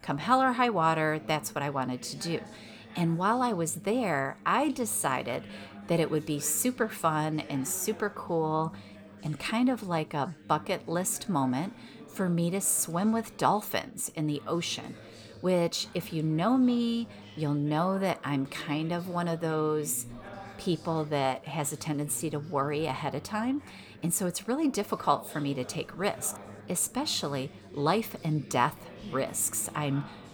come hell or high water, that's what I wanted to do. And while I was there, I decided that it would be super fun and super cool and kind of like a bucket list moment for me to swim with dolphins in the ocean. Which, if you know me, you'll know that I'm kind of one of those people that has a tendency to worry ahead of time. And so it's really difficult for me to take risks. Especially life and death risks. I'm